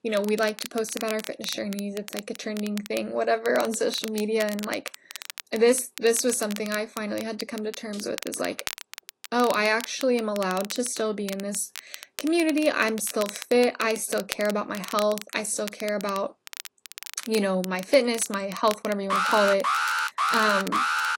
you know we like to post about our fitness journeys it's like a trending thing whatever on social media and like this this was something i finally had to come to terms with is like Oh, I actually am allowed to still be in this community. I'm still fit. I still care about my health. I still care about, you know, my fitness, my health, whatever you wanna call it, um,